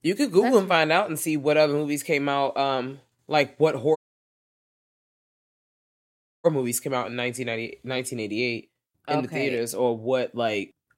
You could Google that's- and find out and see what other movies came out, Um, like, what horror movies came out in 1990- 1988 in okay. the theaters or what like